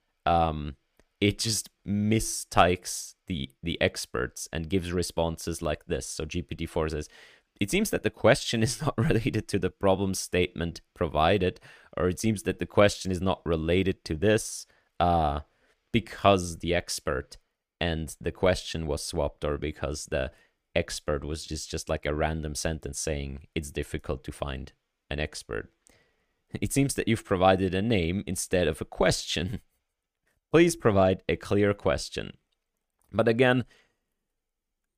it just mistakes the the experts and gives responses like this. So GPT four says. It seems that the question is not related to the problem statement provided, or it seems that the question is not related to this uh, because the expert and the question was swapped, or because the expert was just, just like a random sentence saying it's difficult to find an expert. It seems that you've provided a name instead of a question. Please provide a clear question. But again,